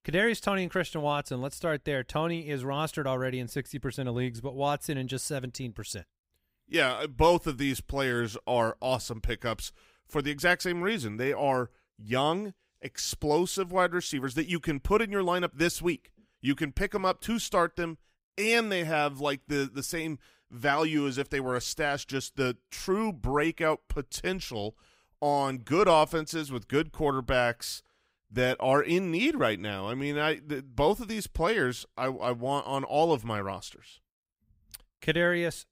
Kadarius Tony and Christian Watson. Let's start there. Tony is rostered already in 60% of leagues, but Watson in just 17%. Yeah, both of these players are awesome pickups. For the exact same reason they are young explosive wide receivers that you can put in your lineup this week you can pick them up to start them and they have like the the same value as if they were a stash just the true breakout potential on good offenses with good quarterbacks that are in need right now I mean I the, both of these players I, I want on all of my rosters Kadarius